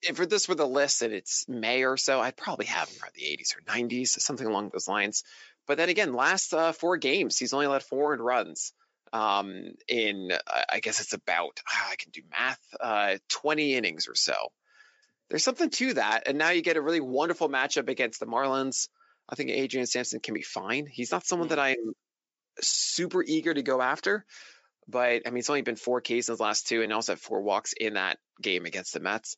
if this were the list and it's May or so, I'd probably have him around the 80s or 90s, something along those lines. But then again, last uh, four games, he's only led four in runs um, in, I guess it's about, oh, I can do math, uh, 20 innings or so. There's something to that. And now you get a really wonderful matchup against the Marlins. I think Adrian Sampson can be fine. He's not someone that I'm super eager to go after, but I mean, it's only been four K's in the last two and also have four walks in that game against the Mets.